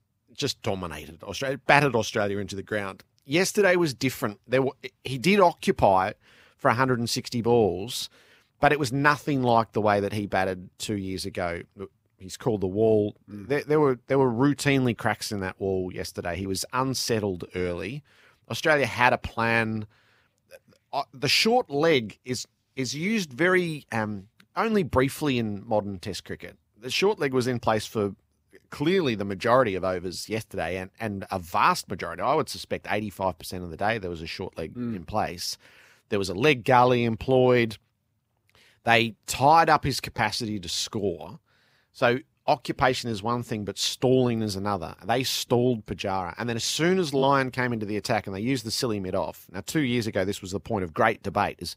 Just dominated Australia, batted Australia into the ground. Yesterday was different. There, were, he did occupy it for 160 balls, but it was nothing like the way that he batted two years ago. He's called the wall. Mm-hmm. There, there were there were routinely cracks in that wall yesterday. He was unsettled early. Australia had a plan. The short leg is is used very um, only briefly in modern Test cricket. The short leg was in place for. Clearly, the majority of overs yesterday, and, and a vast majority, I would suspect 85% of the day, there was a short leg mm. in place. There was a leg gully employed. They tied up his capacity to score. So occupation is one thing, but stalling is another. They stalled Pajara. And then as soon as Lyon came into the attack and they used the silly mid-off, now two years ago, this was the point of great debate, is